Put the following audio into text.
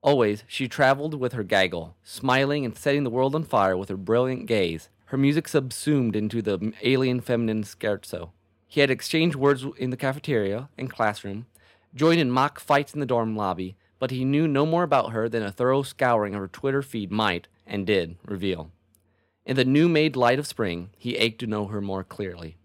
Always, she travelled with her gaggle, smiling and setting the world on fire with her brilliant gaze, her music subsumed into the alien feminine scherzo. He had exchanged words in the cafeteria and classroom, joined in mock fights in the dorm lobby, but he knew no more about her than a thorough scouring of her Twitter feed might, and did, reveal. In the new made light of spring, he ached to know her more clearly.